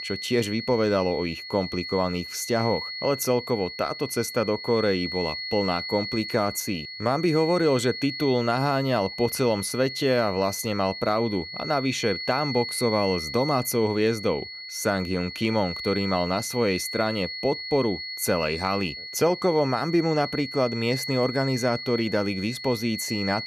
čo tiež vypovedalo o ich komplikovaných vzťahoch. Ale celkovo táto cesta do Koreji bola plná komplikácií. Mám hovoril, že titul naháňal po celom svete a vlastne mal pravdu. A navyše tam boxoval s domácou hviezdou. Sanghyun Kimon, ktorý mal na svojej strane podporu celej haly. Celkovo Mambi mu napríklad miestni organizátori dali k dispozícii na